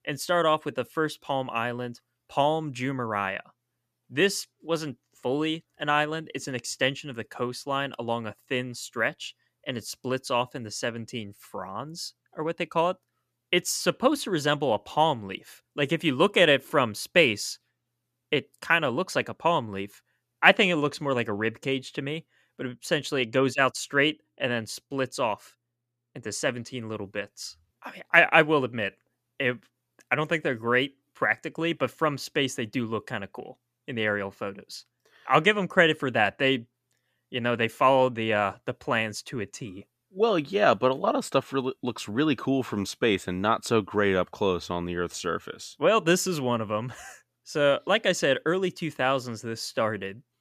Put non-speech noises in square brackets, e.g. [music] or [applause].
and start off with the first Palm Island, Palm Jumeirah. This wasn't fully an island; it's an extension of the coastline along a thin stretch, and it splits off in the 17 fronds, or what they call it. It's supposed to resemble a palm leaf. Like if you look at it from space, it kind of looks like a palm leaf. I think it looks more like a rib cage to me. But essentially, it goes out straight and then splits off into 17 little bits. I, mean, I I will admit, it, I don't think they're great practically, but from space they do look kind of cool in the aerial photos. I'll give them credit for that. They, you know, they followed the uh, the plans to a T. Well, yeah, but a lot of stuff really looks really cool from space and not so great up close on the Earth's surface. Well, this is one of them. [laughs] so, like I said, early two thousands this started,